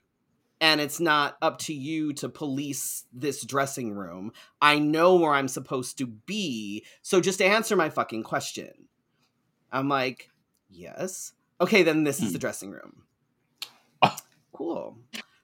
and it's not up to you to police this dressing room. I know where I'm supposed to be. So just answer my fucking question. I'm like, yes. Okay, then this mm. is the dressing room. Oh. Cool.